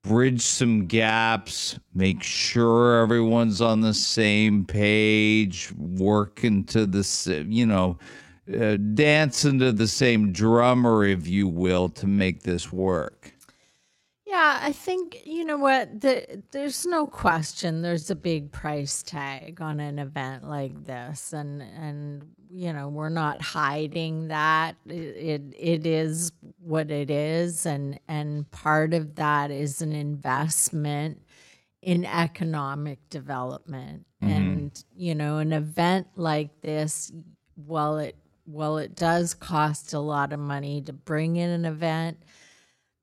Bridge some gaps, make sure everyone's on the same page, work into the you know dance into the same drummer, if you will, to make this work. Yeah, I think you know what. The, there's no question. There's a big price tag on an event like this, and and you know we're not hiding that. it, it is what it is, and and part of that is an investment in economic development. Mm-hmm. And you know, an event like this, while it while it does cost a lot of money to bring in an event